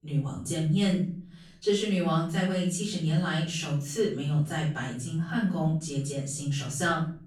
女王见面。这是女王在位七十年来首次没有在白金汉宫接见新首相。